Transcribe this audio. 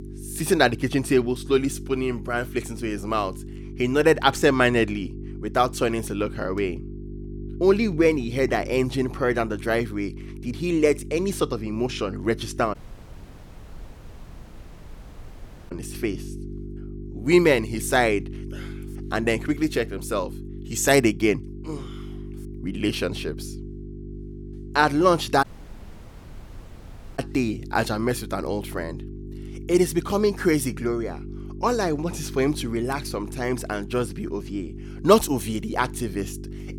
sitting at the kitchen table slowly spooning bran flakes into his mouth he nodded absent mindedly without turning to look her way. Only when he heard that engine purr down the driveway did he let any sort of emotion register on his face. Women, he sighed, and then quickly checked himself. He sighed again. Relationships. At lunch that day, as I messed with an old friend. It is becoming crazy, Gloria. All I want is for him to relax sometimes and just be Ovie. Not Ovie the activist.